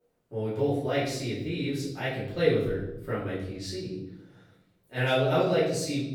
Well, we both like Sea of Thieves, I can play with her from my PC, and I, I would like to see